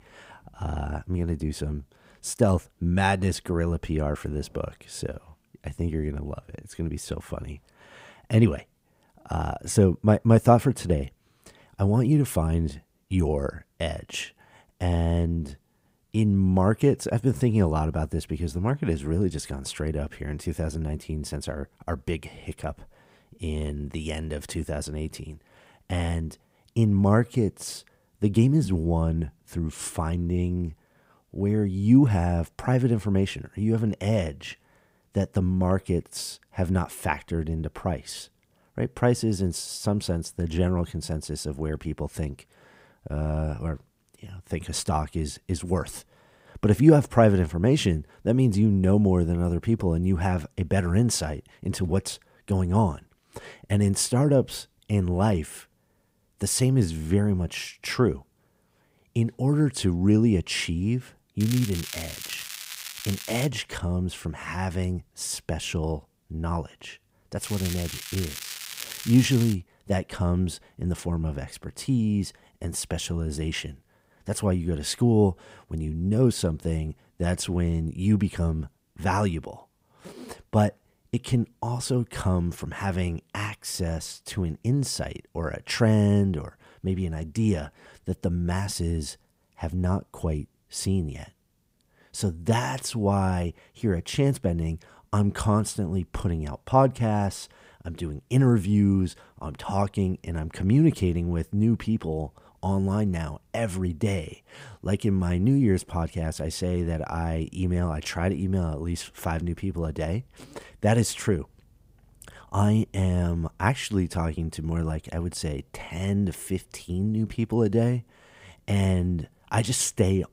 Uh, I'm going to do some. Stealth, madness, gorilla PR for this book. So I think you're gonna love it. It's gonna be so funny. Anyway, uh, so my my thought for today: I want you to find your edge. And in markets, I've been thinking a lot about this because the market has really just gone straight up here in 2019 since our, our big hiccup in the end of 2018. And in markets, the game is won through finding. Where you have private information, or you have an edge that the markets have not factored into price, right? Price is, in some sense, the general consensus of where people think, uh, or you know, think a stock is is worth. But if you have private information, that means you know more than other people, and you have a better insight into what's going on. And in startups, in life, the same is very much true. In order to really achieve. You need an edge. An edge comes from having special knowledge. That's what an edge is. Usually, that comes in the form of expertise and specialization. That's why you go to school when you know something, that's when you become valuable. But it can also come from having access to an insight or a trend or maybe an idea that the masses have not quite. Seen yet. So that's why here at Chance Bending, I'm constantly putting out podcasts, I'm doing interviews, I'm talking, and I'm communicating with new people online now every day. Like in my New Year's podcast, I say that I email, I try to email at least five new people a day. That is true. I am actually talking to more like, I would say, 10 to 15 new people a day. And I just stay